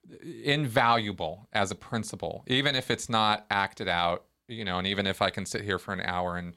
invaluable as a principle, even if it's not acted out. You know, and even if I can sit here for an hour and